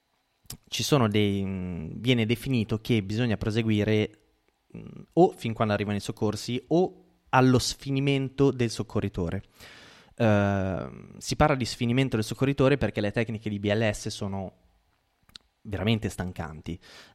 ci sono dei mh, viene definito che bisogna proseguire mh, o fin quando arrivano i soccorsi, o allo sfinimento del soccorritore. Uh, si parla di sfinimento del soccorritore perché le tecniche di BLS sono veramente stancanti. Uh,